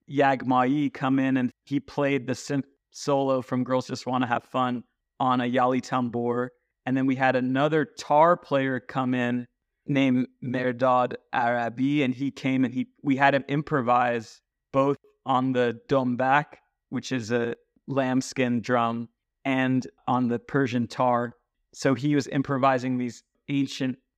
Yagmayi come in and he played the synth solo from Girls Just Want to Have Fun on a Yali tambour. And then we had another tar player come in named Merdad Arabi and he came and he we had him improvise both on the Dombak, which is a lambskin drum, and on the Persian tar. So he was improvising these ancient.